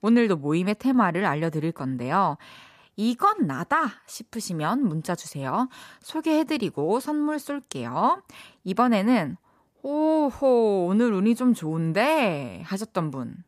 오늘도 모임의 테마를 알려드릴 건데요. 이건 나다 싶으시면 문자 주세요. 소개해드리고 선물 쏠게요. 이번에는, 오호, 오늘 운이 좀 좋은데? 하셨던 분